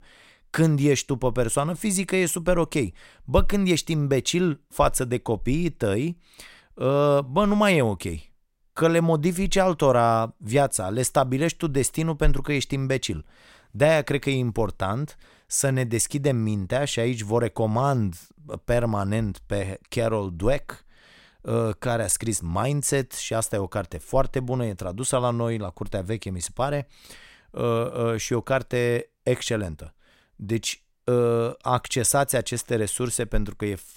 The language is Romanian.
Când ești tu pe persoană fizică e super ok. Bă, când ești imbecil față de copiii tăi, bă, nu mai e ok. Că le modifici altora viața, le stabilești tu destinul pentru că ești imbecil. De-aia cred că e important să ne deschidem mintea și aici vă recomand permanent pe Carol Dweck, care a scris Mindset și asta e o carte foarte bună, e tradusă la noi, la Curtea Veche, mi se pare, și e o carte excelentă. Deci, accesați aceste resurse pentru că e